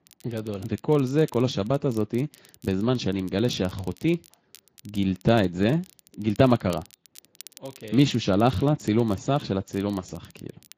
גדול. וכל זה, כל השבת הזאת, בזמן שאני מגלה שאחותי גילתה את זה, גילתה מה קרה. Okay. מישהו שלח לה צילום מסך של הצילום מסך, כאילו.